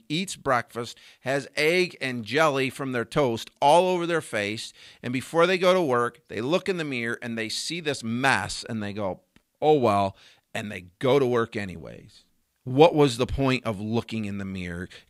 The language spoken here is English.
eats breakfast, has egg and jelly from their toast all over their face, and before they go to work, they look in the mirror and they see this mess and they go, oh well, and they go to work anyways. What was the point of looking in the mirror?